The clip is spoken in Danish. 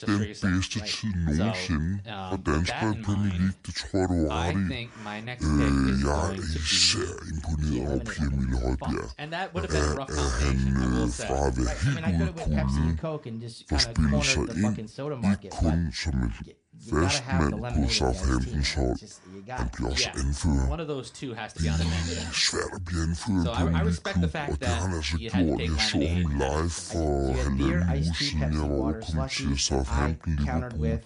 den bedste tid nogensinde for danskere i Premier League, det tror jeg, du har ret i. Øh, jeg er især imponeret over Pierre-Emil Højbjerg, ja. at, at han fra at være helt ude i kulden for spillet sig ind, ikke kun som en fast mand på Southamptons hold, han bliver også anfører. Det er svært at blive anført en Premier League-klub, og det har han altså gjort. Jeg så ham live for halvanden uge siden, jeg var overkommet til Southampton-Liverpool.